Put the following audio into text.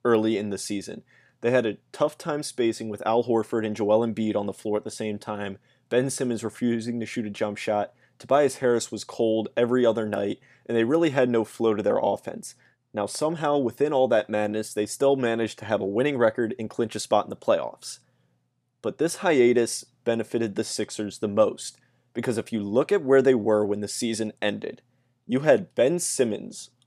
early in the season they had a tough time spacing with Al Horford and Joel Embiid on the floor at the same time Ben Simmons refusing to shoot a jump shot Tobias Harris was cold every other night, and they really had no flow to their offense. Now, somehow, within all that madness, they still managed to have a winning record and clinch a spot in the playoffs. But this hiatus benefited the Sixers the most, because if you look at where they were when the season ended, you had Ben Simmons